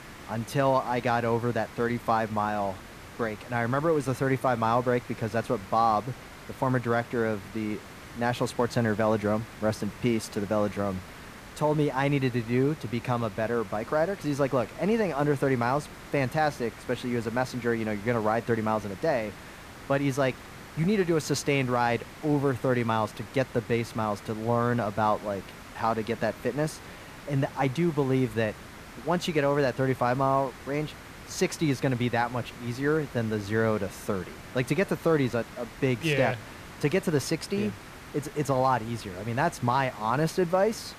until I got over that 35 mile break. And I remember it was the 35 mile break because that's what Bob, the former director of the National Sports Center Velodrome, rest in peace to the Velodrome, told me I needed to do to become a better bike rider. Cause he's like, Look, anything under thirty miles Fantastic, especially you as a messenger. You know you're gonna ride 30 miles in a day, but he's like, you need to do a sustained ride over 30 miles to get the base miles to learn about like how to get that fitness. And I do believe that once you get over that 35 mile range, 60 is gonna be that much easier than the zero to 30. Like to get to 30 is a, a big yeah. step. To get to the 60, yeah. it's it's a lot easier. I mean that's my honest advice.